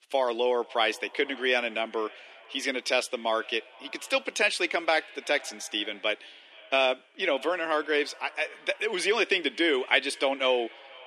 far lower price they couldn't agree on a number he's going to test the market he could still potentially come back to the texans stephen but uh, you know, Vernon Hargraves, I, I, th- it was the only thing to do. I just don't know,